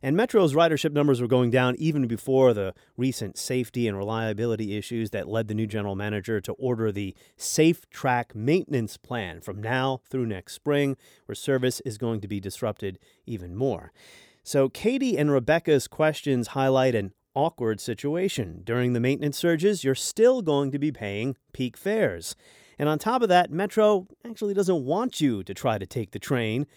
and Metro's ridership numbers were going down even before the recent safety and reliability issues that led the new general manager to order the Safe Track Maintenance Plan from now through next spring, where service is going to be disrupted even more. So, Katie and Rebecca's questions highlight an awkward situation. During the maintenance surges, you're still going to be paying peak fares. And on top of that, Metro actually doesn't want you to try to take the train.